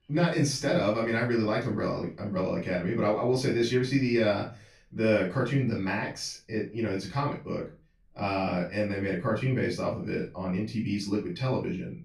Not instead of. I mean, I really liked Umbrella Umbrella Academy, but I, I will say this: You ever see the uh, the cartoon The Max? It you know it's a comic book, uh, and they made a cartoon based off of it on MTV's Liquid Television,